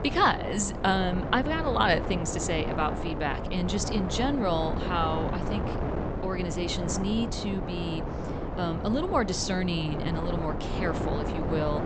Because um, I've got a lot of things to say about feedback, and just in general, how I think organizations need to be um, a little more discerning and a little more careful, if you will,